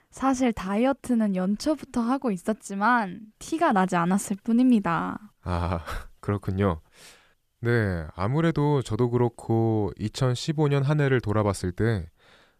사실 다이어트는 연초부터 하고 있었지만 티가 나지 않았을 뿐입니다. 아, 그렇군요. 네, 아무래도 저도 그렇고 2015년 한 해를 돌아봤을 때